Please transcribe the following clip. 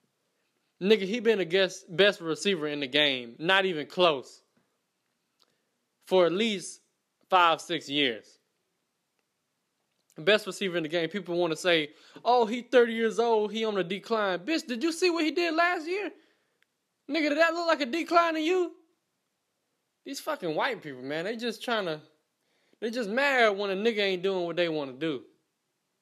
nigga, he been the best receiver in the game, not even close, for at least five, six years. best receiver in the game, people want to say, oh, he 30 years old, he on the decline, bitch. did you see what he did last year? nigga, did that look like a decline to you? these fucking white people, man, they just trying to, they just mad when a nigga ain't doing what they want to do.